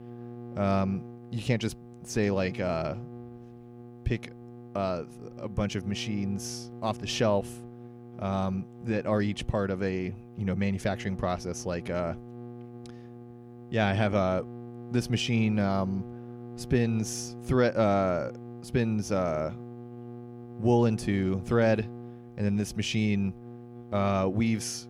Um, you can't just say, like, uh, pick uh, a bunch of machines off the shelf, um, that are each part of a, you know, manufacturing process. Like, uh, yeah, I have a, this machine um, spins thre- uh, spins uh, wool into thread and then this machine uh, weaves